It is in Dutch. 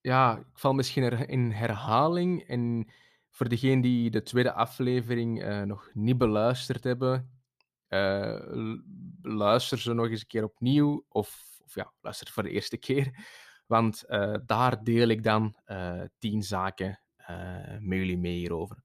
ja, ik val misschien er in herhaling. En voor degene die de tweede aflevering uh, nog niet beluisterd hebben... Uh, luister ze nog eens een keer opnieuw. Of, of ja, luister voor de eerste keer. Want uh, daar deel ik dan uh, tien zaken uh, met jullie mee hierover.